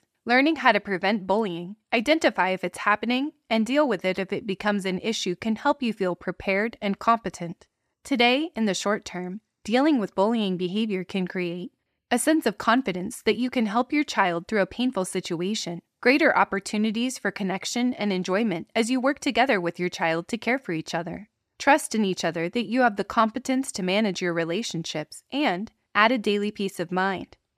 Learning how to prevent bullying, identify if it's happening, and deal with it if it becomes an issue can help you feel prepared and competent. Today, in the short term, Dealing with bullying behavior can create a sense of confidence that you can help your child through a painful situation, greater opportunities for connection and enjoyment as you work together with your child to care for each other, trust in each other that you have the competence to manage your relationships and add a daily peace of mind.